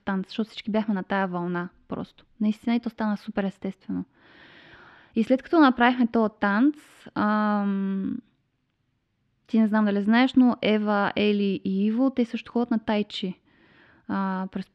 танц, защото всички бяхме на тая вълна просто. Наистина и то стана супер естествено. И след като направихме този танц, ам, ти не знам дали знаеш, но Ева, Ели и Иво, те също ходят на тайчи а, през